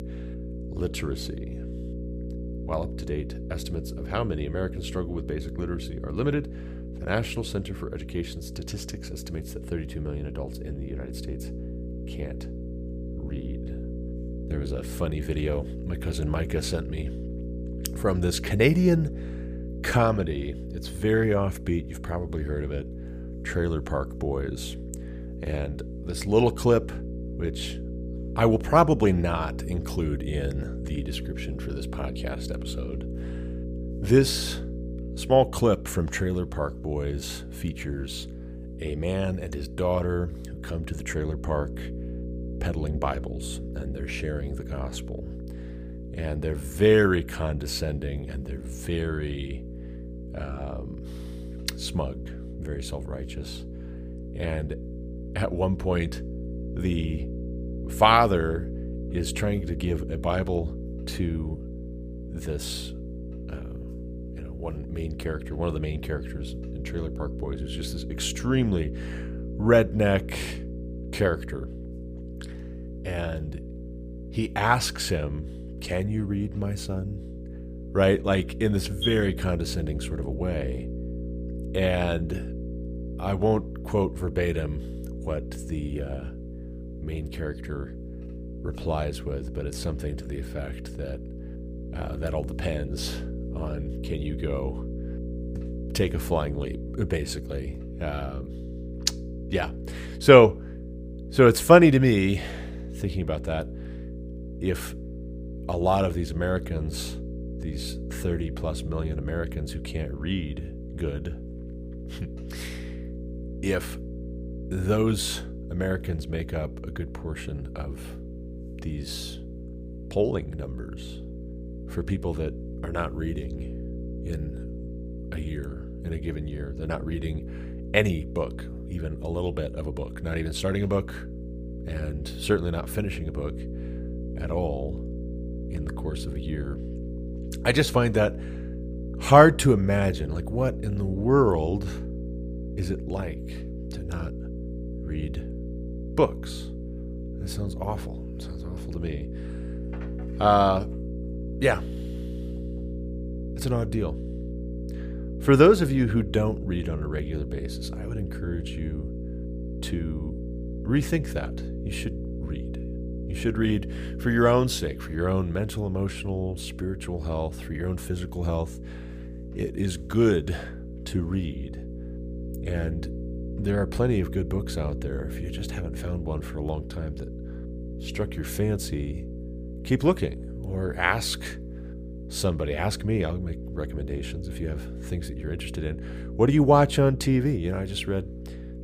literacy. While up to date estimates of how many Americans struggle with basic literacy are limited, the National Center for Education Statistics estimates that 32 million adults in the United States can't read. There was a funny video my cousin Micah sent me from this Canadian comedy. It's very offbeat. You've probably heard of it Trailer Park Boys. And this little clip, which I will probably not include in the description for this podcast episode this small clip from Trailer Park Boys features a man and his daughter who come to the trailer park peddling Bibles and they're sharing the gospel. And they're very condescending and they're very um, smug, very self righteous. And at one point, the father is trying to give a bible to this uh, you know one main character one of the main characters in trailer park boys who's just this extremely redneck character and he asks him can you read my son right like in this very condescending sort of a way and i won't quote verbatim what the uh main character replies with but it's something to the effect that uh, that all depends on can you go take a flying leap basically um, yeah so so it's funny to me thinking about that if a lot of these americans these 30 plus million americans who can't read good if those Americans make up a good portion of these polling numbers for people that are not reading in a year, in a given year. They're not reading any book, even a little bit of a book, not even starting a book, and certainly not finishing a book at all in the course of a year. I just find that hard to imagine. Like, what in the world is it like to not read? Books. That sounds awful. That sounds awful to me. Uh, yeah. It's an odd deal. For those of you who don't read on a regular basis, I would encourage you to rethink that. You should read. You should read for your own sake, for your own mental, emotional, spiritual health, for your own physical health. It is good to read. And there are plenty of good books out there if you just haven't found one for a long time that struck your fancy keep looking or ask somebody ask me i'll make recommendations if you have things that you're interested in what do you watch on tv you know i just read